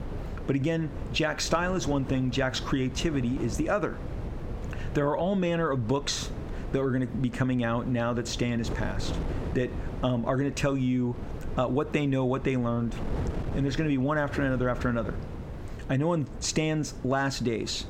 But again, Jack's style is one thing. Jack's creativity is the other. There are all manner of books that are going to be coming out now that Stan is passed that um, are going to tell you uh, what they know, what they learned, and there's going to be one after another after another. I know in Stan's last days,